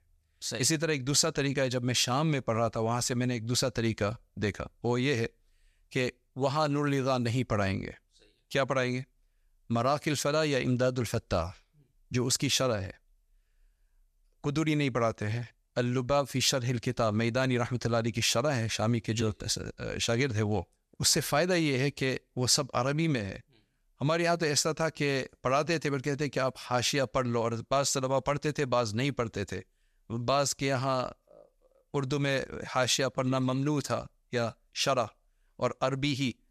اسی طرح ایک دوسرا طریقہ ہے جب میں شام میں پڑھ رہا تھا وہاں سے میں نے ایک دوسرا طریقہ دیکھا وہ یہ ہے کہ وہاں نرلغا نہیں پڑھائیں گے کیا پڑھائیں گے مراق الفلاح یا امداد الفتح جو اس کی شرح ہے قدوری نہیں پڑھاتے ہیں البا فی شرح کتاب میدانی رحمۃ اللہ علیہ کی شرح ہے شامی کے جو شاگرد ہے وہ اس سے فائدہ یہ ہے کہ وہ سب عربی میں ہے ہمارے یہاں تو ایسا تھا کہ پڑھاتے تھے بٹ کہتے تھے کہ آپ حاشیہ پڑھ لو اور بعض طلباء پڑھتے تھے بعض نہیں پڑھتے تھے بعض کے یہاں اردو میں حاشیہ پڑھنا ممنوع تھا یا شرح اور عربی ہی